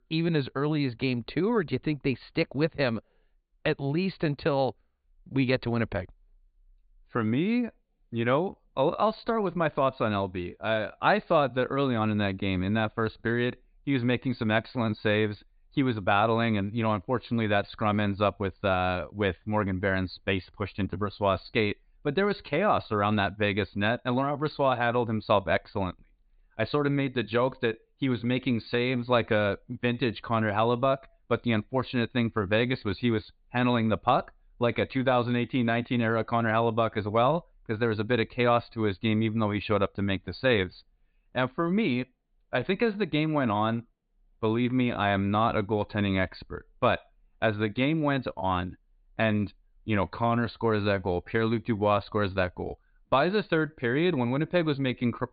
even as early as game two? Or do you think they stick with him? at least until we get to winnipeg for me you know i'll, I'll start with my thoughts on lb I, I thought that early on in that game in that first period he was making some excellent saves he was battling and you know unfortunately that scrum ends up with uh, with morgan barron's face pushed into brussois' skate but there was chaos around that vegas net and laurent brussois handled himself excellently i sort of made the joke that he was making saves like a vintage connor halabuck but the unfortunate thing for Vegas was he was handling the puck like a 2018-19 era Connor Halibut as well, because there was a bit of chaos to his game, even though he showed up to make the saves. And for me, I think as the game went on, believe me, I am not a goaltending expert. But as the game went on and, you know, Connor scores that goal, Pierre-Luc Dubois scores that goal. By the third period, when Winnipeg was making